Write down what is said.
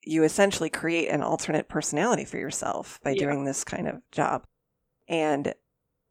you essentially create an alternate personality for yourself by yeah. doing this kind of job. And